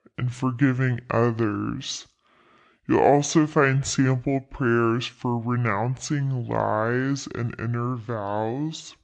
and forgiving others you'll also find sample prayers for renouncing lies and inner vows